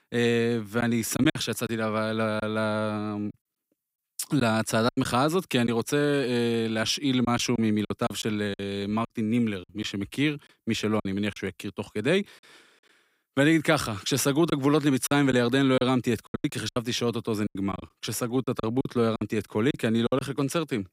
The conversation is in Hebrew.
ואני שמח שיצאתי לצעדת מחאה הזאת, כי אני רוצה להשאיל משהו ממילותיו של מרטין נימלר, מי שמכיר, מי שלא, אני מניח שהוא יכיר תוך כדי. ואני אגיד ככה, כשסגרו את הגבולות למצרים ולירדן, לא הרמתי את קולי, כי חשבתי שאוטוטו זה נגמר. כשסגרו את התרבות, לא הרמתי את קולי, כי אני לא הולך לקונצרטים.